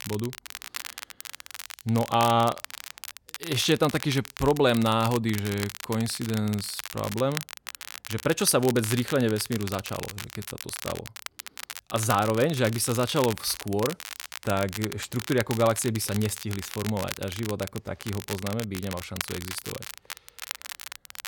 bodu. No a ešte je tam taký, že problém náhody, že coincidence problém. že prečo sa vôbec zrýchlenie vesmíru začalo, že keď sa to stalo. A zároveň, že ak by sa začalo v skôr, tak štruktúry ako galaxie by sa nestihli sformovať. A život ako taký, ho poznáme, by nemal šancu existovať.